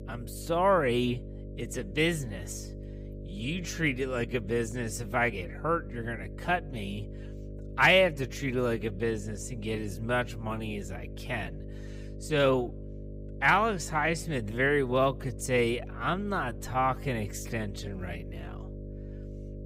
I'm sorry. It's a business. You treat it like a business. If I get hurt, you're going to cut me. I have to treat it like a business and get as much money as I can. So, Alex Highsmith very well could say, "I'm not talking extension right now.